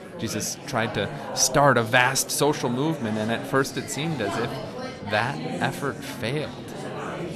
Jesus tried to start a vast social movement, and at first it seemed as if that effort failed.